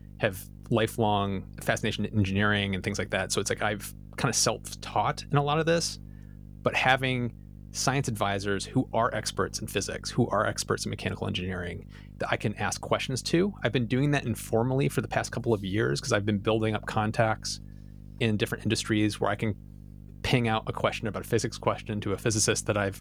have lifelong fascination with engineering and things like that. So it's like I've kind of self taught in a lot of this. But having science advisors who are experts in physics, who are experts in mechanical engineering, that I can ask questions to. I've been doing that informally for the past couple of years because I've been building up contacts in different industries where I can ping out a question about a physics question to a physicist that I've